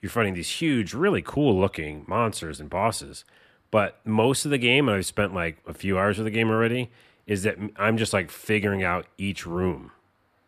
you're fighting these huge really cool looking monsters and bosses but most of the game and i've spent like a few hours of the game already is that i'm just like figuring out each room